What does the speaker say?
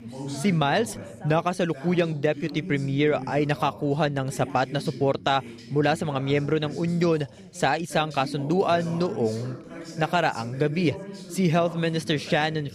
Si Miles, na kasalukuyang Deputy Premier, ay nakakuha ng sapat na suporta mula sa mga miyembro ng Union sa isang kasunduan noong nakaraang gabi, si Health Minister Shannon